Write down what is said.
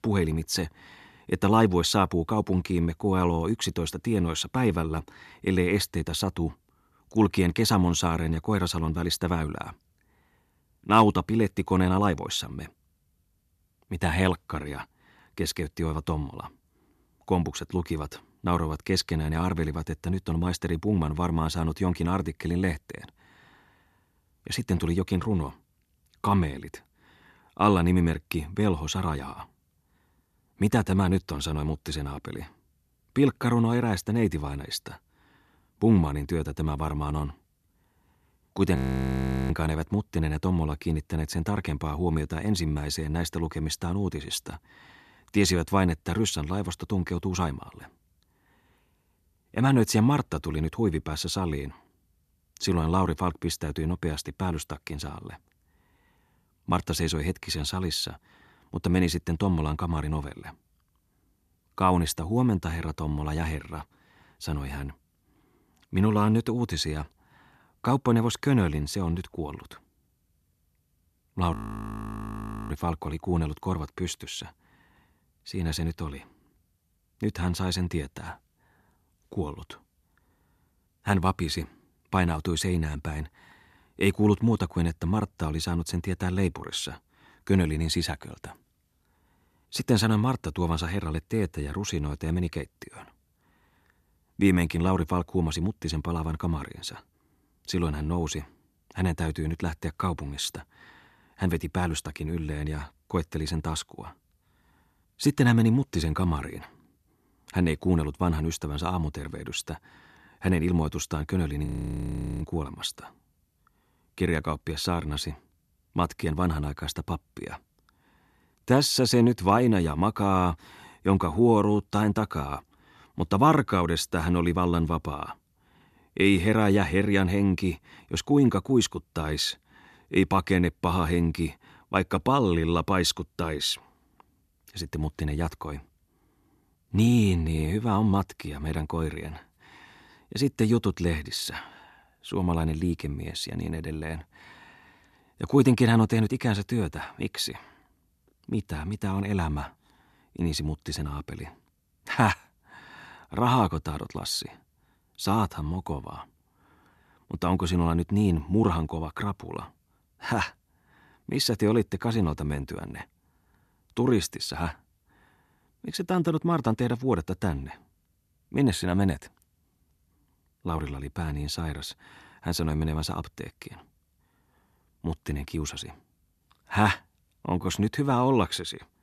puhelimitse, että laivue saapuu kaupunkiimme KLO 11 tienoissa päivällä, ellei esteitä satu, kulkien Kesamon ja Koirasalon välistä väylää. Nauta pilettikoneena laivoissamme. Mitä helkkaria, keskeytti oiva Tommola. Kompukset lukivat, nauroivat keskenään ja arvelivat, että nyt on maisteri Pungman varmaan saanut jonkin artikkelin lehteen. Ja sitten tuli jokin runo, Kameelit. Alla nimimerkki Velho Sarajaa. Mitä tämä nyt on, sanoi Muttisen Aapeli. Pilkkaruno eräistä neitivainaista. Bungmanin työtä tämä varmaan on. Kuitenkaan eivät Muttinen ja Tommola kiinnittäneet sen tarkempaa huomiota ensimmäiseen näistä lukemistaan uutisista. Tiesivät vain, että ryssän laivasto tunkeutuu Saimaalle. Emännöitsijä Martta tuli nyt huivipäässä saliin. Silloin Lauri Falk pistäytyi nopeasti päällystakkinsa alle. Martta seisoi hetkisen salissa, mutta meni sitten Tommolan kamarin ovelle. Kaunista huomenta, herra Tommola ja herra, sanoi hän. Minulla on nyt uutisia. Kauppanevos Könölin, se on nyt kuollut. Lauri Falko oli kuunnellut korvat pystyssä. Siinä se nyt oli. Nyt hän sai sen tietää. Kuollut. Hän vapisi, painautui seinään päin. Ei kuullut muuta kuin, että Martta oli saanut sen tietää leipurissa. Könölinin sisäköltä. Sitten sanoi Martta tuovansa herralle teetä ja rusinoita ja meni keittiöön. Viimeinkin Lauri Falk huomasi muttisen palavan kamariinsa. Silloin hän nousi. Hänen täytyy nyt lähteä kaupungista. Hän veti päällystakin ylleen ja koetteli sen taskua. Sitten hän meni muttisen kamariin. Hän ei kuunnellut vanhan ystävänsä aamutervehdystä, hänen ilmoitustaan Könölinin kuolemasta. Kirjakauppia sarnasi matkien vanhanaikaista pappia. Tässä se nyt vainaja makaa, jonka huoruuttain takaa, mutta varkaudesta hän oli vallan vapaa. Ei heräjä herjan henki, jos kuinka kuiskuttais, ei pakene paha henki, vaikka pallilla paiskuttais. Ja sitten Muttinen jatkoi. Niin, niin, hyvä on matkia meidän koirien. Ja sitten jutut lehdissä, suomalainen liikemies ja niin edelleen. Ja kuitenkin hän on tehnyt ikänsä työtä, miksi? Mitä, mitä on elämä? Inisi mutti sen aapeli. Häh! Rahaako Lassi? Saathan mokovaa. Mutta onko sinulla nyt niin murhan kova krapula? Häh! Missä te olitte kasinolta mentyänne? Turistissa, häh? Miksi et antanut Martan tehdä vuodetta tänne? Minne sinä menet? Laurilla oli pää niin sairas. Hän sanoi menevänsä apteekkiin. Muttinen kiusasi. Häh? Onkos nyt hyvä ollaksesi?